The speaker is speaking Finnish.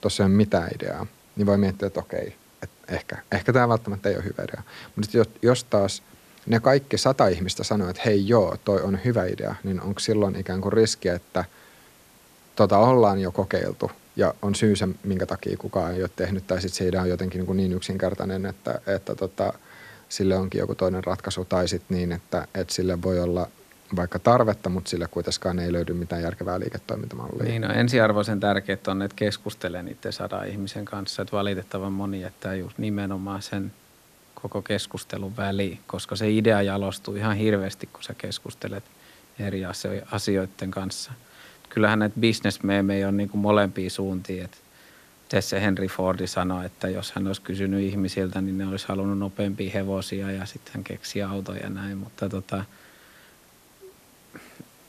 se ei ole mitään ideaa, niin voi miettiä, että okei, et ehkä, ehkä tämä välttämättä ei ole hyvä idea. Mutta jos, jos taas – ne kaikki sata ihmistä sanoo, että hei joo, toi on hyvä idea, niin onko silloin ikään kuin riski, että tota, ollaan jo kokeiltu ja on syy se, minkä takia kukaan ei ole tehnyt tai sitten se idea on jotenkin niin, kuin niin yksinkertainen, että, että tota, sille onkin joku toinen ratkaisu tai sitten niin, että, et sille voi olla vaikka tarvetta, mutta sille kuitenkaan ei löydy mitään järkevää liiketoimintamallia. Niin, no ensiarvoisen tärkeää on, että keskustelee niiden sadan ihmisen kanssa, että valitettavan moni jättää juuri nimenomaan sen koko keskustelun väli, koska se idea jalostuu ihan hirveästi, kun sä keskustelet eri asioiden kanssa. Kyllähän näitä bisnesmeemejä on niin kuin molempia suuntia. Tässä Henry Fordi sanoi, että jos hän olisi kysynyt ihmisiltä, niin ne olisi halunnut nopeampia hevosia ja sitten hän keksi autoja ja näin. Mutta tota,